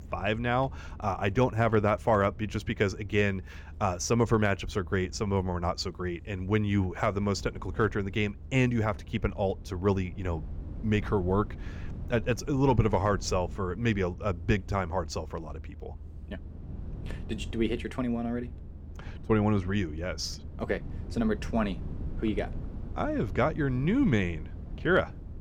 five now. Uh, I don't have her that far up, just because again, uh, some of her matchups are great, some of them are not so great. And when you have the most technical character in the game and you have to keep an alt to really, you know, make her work. It's a little bit of a hard sell for maybe a, a big time hard sell for a lot of people. Yeah. Did do we hit your 21 already? 21 was Ryu, yes. Okay. So number twenty, who you got? I have got your new main, Kira.